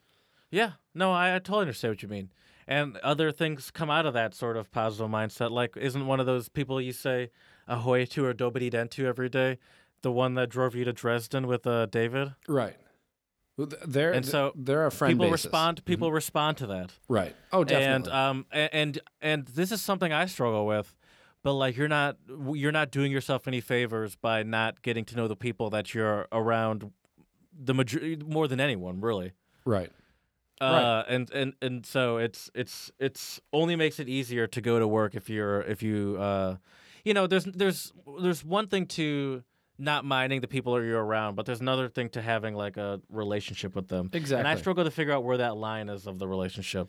Yeah. No, I, I totally understand what you mean. And other things come out of that sort of positive mindset. Like, isn't one of those people you say "ahoy to" or "dobedy to every day the one that drove you to Dresden with uh, David? Right. They're, and so they're a People basis. respond. People mm-hmm. respond to that, right? Oh, definitely. And, um, and and and this is something I struggle with, but like you're not you're not doing yourself any favors by not getting to know the people that you're around the major- more than anyone, really, right? Uh right. And, and and so it's it's it's only makes it easier to go to work if you are if you uh, you know there's there's there's one thing to. Not minding the people that you're around, but there's another thing to having like a relationship with them. Exactly, and I struggle to figure out where that line is of the relationship.